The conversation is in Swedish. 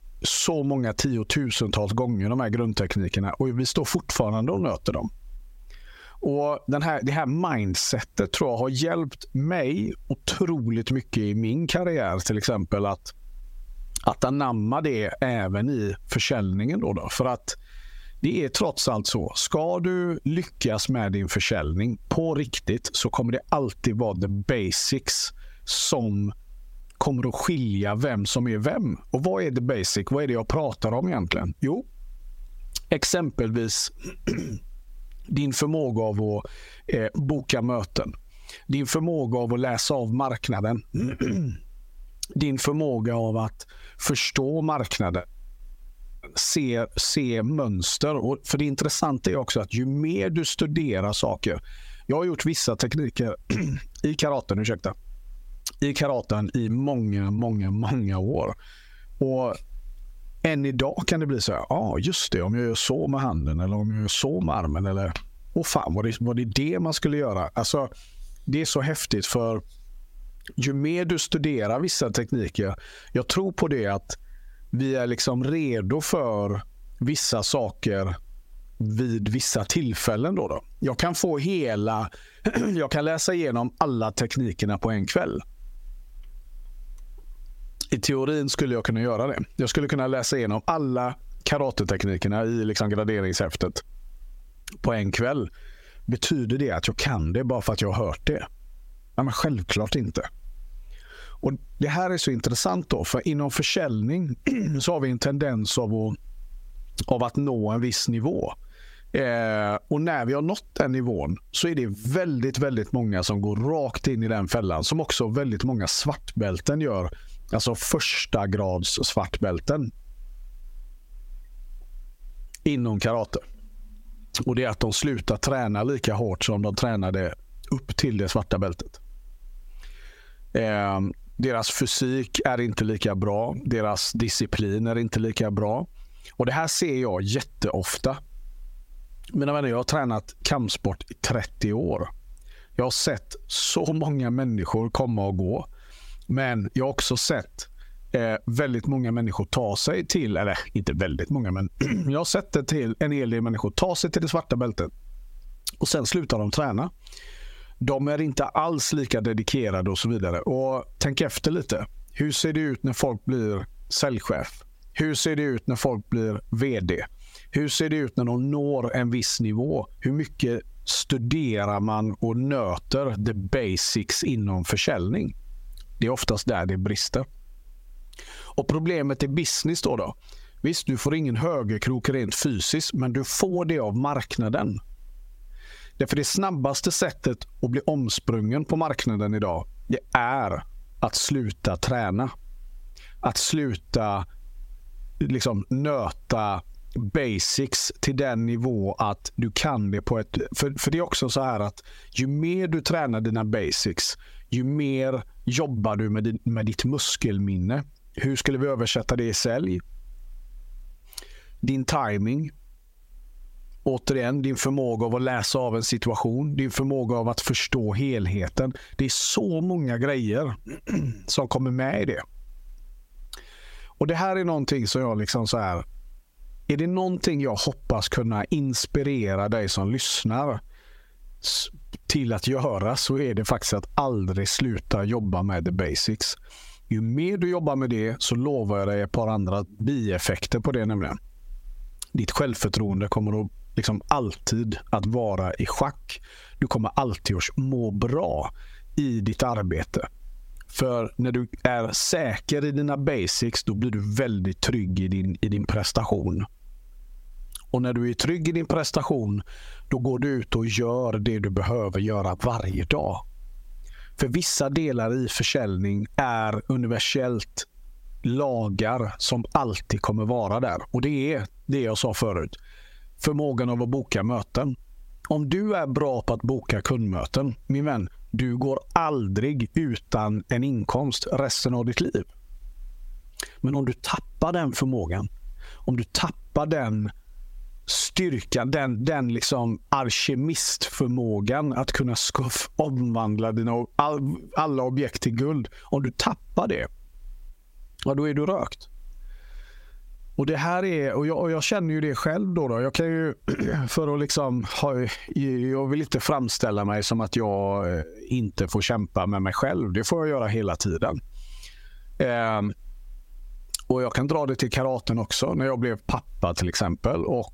så många tiotusentals gånger de här grundteknikerna och vi står fortfarande och nöter dem. Och den här, Det här mindsetet tror jag har hjälpt mig otroligt mycket i min karriär, till exempel att, att anamma det även i försäljningen. Då, då. För att det är trots allt så, ska du lyckas med din försäljning på riktigt så kommer det alltid vara the basics som kommer att skilja vem som är vem. Och vad är det basic, vad är det jag pratar om egentligen? Jo, exempelvis din förmåga av att eh, boka möten, din förmåga av att läsa av marknaden, din förmåga av att förstå marknaden, se, se mönster. Och för det intressanta är också att ju mer du studerar saker, jag har gjort vissa tekniker i karaten, ursäkta, i karatan i många, många, många år. Och än idag kan det bli så här. Ja, ah, just det. Om jag gör så med handen eller om jag gör så med armen. eller Åh oh, fan, vad det, det det man skulle göra? Alltså, Det är så häftigt för ju mer du studerar vissa tekniker, jag tror på det att vi är liksom redo för vissa saker vid vissa tillfällen. Då då. Jag kan få hela, jag kan läsa igenom alla teknikerna på en kväll. I teorin skulle jag kunna göra det. Jag skulle kunna läsa igenom alla karateteknikerna i liksom graderingshäftet på en kväll. Betyder det att jag kan det bara för att jag har hört det? Ja, men självklart inte. Och det här är så intressant då, för inom försäljning så har vi en tendens av att, av att nå en viss nivå. Och när vi har nått den nivån så är det väldigt, väldigt många som går rakt in i den fällan som också väldigt många svartbälten gör. Alltså första grads svartbälten. Inom karate. Och det är att de slutar träna lika hårt som de tränade upp till det svarta bältet. Eh, deras fysik är inte lika bra. Deras disciplin är inte lika bra. Och det här ser jag jätteofta. Mina vänner, jag har tränat kampsport i 30 år. Jag har sett så många människor komma och gå. Men jag har också sett eh, väldigt många människor ta sig till, eller inte väldigt många, men jag har sett det till en hel del människor ta sig till det svarta bältet och sen slutar de träna. De är inte alls lika dedikerade och så vidare. Och tänk efter lite. Hur ser det ut när folk blir säljchef? Hur ser det ut när folk blir vd? Hur ser det ut när de når en viss nivå? Hur mycket studerar man och nöter the basics inom försäljning? Det är oftast där det brister. Och problemet i business då, då? Visst, du får ingen högerkrok rent fysiskt, men du får det av marknaden. Det är för det snabbaste sättet att bli omsprungen på marknaden idag, det är att sluta träna. Att sluta liksom, nöta basics till den nivå att du kan det på ett... För, för det är också så här att ju mer du tränar dina basics, ju mer Jobbar du med, din, med ditt muskelminne? Hur skulle vi översätta det i sälj? Din timing, Återigen, din förmåga av att läsa av en situation. Din förmåga av att förstå helheten. Det är så många grejer som kommer med i det. Och det här är någonting som jag liksom så här... Är det någonting jag hoppas kunna inspirera dig som lyssnar? till att göra så är det faktiskt att aldrig sluta jobba med the basics. Ju mer du jobbar med det så lovar jag dig ett par andra bieffekter på det nämligen. Ditt självförtroende kommer då liksom alltid att vara i schack. Du kommer alltid att må bra i ditt arbete. För när du är säker i dina basics då blir du väldigt trygg i din, i din prestation. Och när du är trygg i din prestation då går du ut och gör det du behöver göra varje dag. För vissa delar i försäljning är universellt lagar som alltid kommer vara där. Och det är det jag sa förut, förmågan av att boka möten. Om du är bra på att boka kundmöten, min vän, du går aldrig utan en inkomst resten av ditt liv. Men om du tappar den förmågan, om du tappar den styrkan, den, den liksom arkemistförmågan att kunna skuff, omvandla dina, all, alla objekt till guld. Om du tappar det, ja, då är du rökt. Och det här är, och jag, och jag känner ju det själv då, då, jag kan ju, för att liksom, jag vill lite framställa mig som att jag inte får kämpa med mig själv, det får jag göra hela tiden. Och jag kan dra det till karaten också, när jag blev pappa till exempel, och